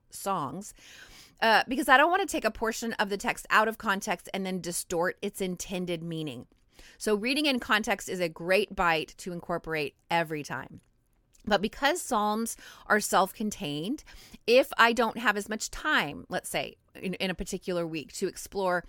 songs. Uh, because I don't want to take a portion of the text out of context and then distort its intended meaning. So, reading in context is a great bite to incorporate every time. But because psalms are self-contained, if I don't have as much time, let's say. In, in a particular week to explore